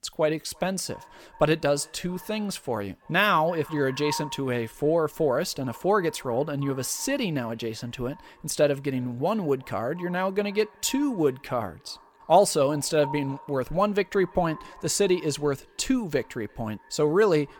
quite expensive, but it does two things for you. Now, if you're adjacent to a four forest and a four gets rolled and you have a city now adjacent to it, instead of getting one wood card, you're now going to get two wood cards. Also, instead of being worth one victory point, the city is worth two victory points. So, really,